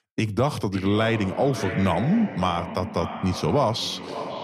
ik dacht dat ik de leiding overnam. Maar dat dat niet zo was.